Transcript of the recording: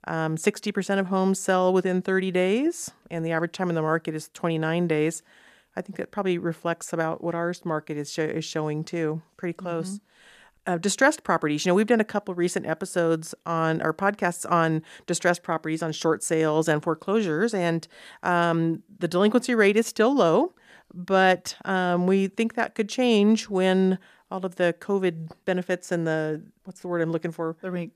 um, 60% of homes sell within 30 days and the average time in the market is 29 days i think that probably reflects about what our market is, sh- is showing too pretty close mm-hmm. Uh, distressed properties. You know, we've done a couple recent episodes on our podcasts on distressed properties, on short sales and foreclosures. And um, the delinquency rate is still low, but um, we think that could change when all of the COVID benefits and the what's the word I'm looking for?